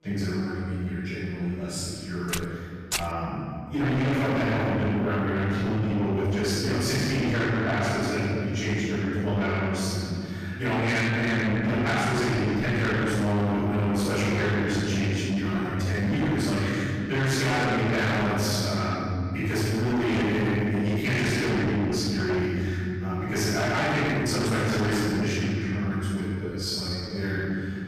Things that are more convenient are generally less secure, and um, you know you got to find that healthy middle ground where you're not killing people with just you know 16 character passwords that have to be changed every 12 hours, and you know and and you know passwords that could be 10 characters long with no special characters and changed you know every 10 years. Like there's got to be a balance um, because really it, it you can't just kill your people with security. Uh, because I, I think in some respects there is diminishing returns with this like there